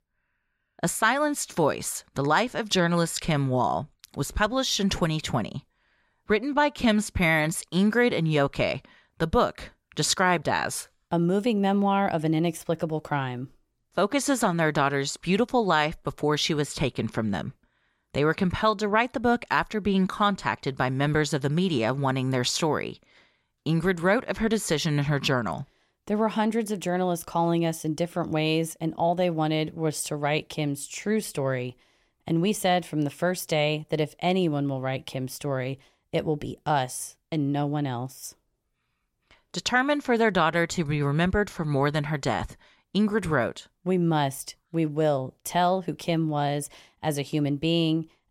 A Silenced Voice, The Life of Journalist Kim Wall, was published in 2020. Written by Kim's parents, Ingrid and Yoke, the book, described as a moving memoir of an inexplicable crime, focuses on their daughter's beautiful life before she was taken from them. They were compelled to write the book after being contacted by members of the media wanting their story. Ingrid wrote of her decision in her journal. There were hundreds of journalists calling us in different ways, and all they wanted was to write Kim's true story. And we said from the first day that if anyone will write Kim's story, it will be us and no one else. Determined for their daughter to be remembered for more than her death, Ingrid wrote We must, we will tell who Kim was as a human being,